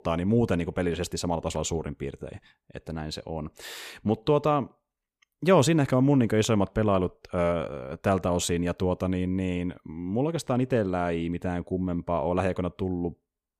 niin muuten pelisesti niin pelillisesti samalla tasolla suurin piirtein, että näin se on. Mut tuota, Joo, siinä ehkä on mun niin kuin isoimmat pelailut öö, tältä osin, ja tuota, niin, niin mulla oikeastaan itsellä ei mitään kummempaa ole lähiaikoina tullut